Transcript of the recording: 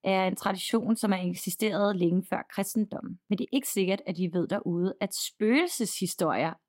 er en tradition som har eksisteret længe før kristendommen. Men det er ikke sikkert at I ved derude at spøgelseshistorier